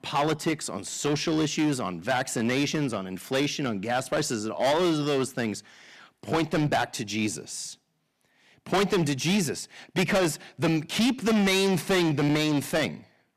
politics, on social issues, on vaccinations, on inflation, on gas prices, and all of those things. Point them back to Jesus. Point them to Jesus, because the, keep the main thing the main thing,